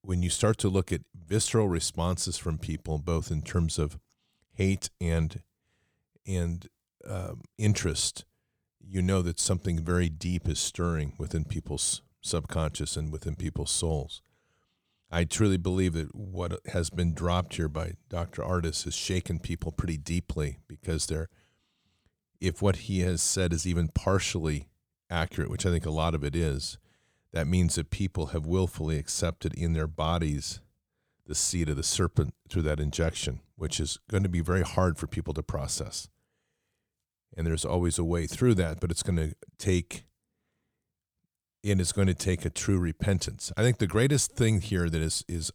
when you start to look at visceral responses from people, both in terms of hate and, and uh, interest, you know that something very deep is stirring within people's subconscious and within people's souls. I truly believe that what has been dropped here by Dr. Artis has shaken people pretty deeply because they're, if what he has said is even partially accurate which i think a lot of it is that means that people have willfully accepted in their bodies the seed of the serpent through that injection which is going to be very hard for people to process and there's always a way through that but it's going to take and it's going to take a true repentance i think the greatest thing here that is is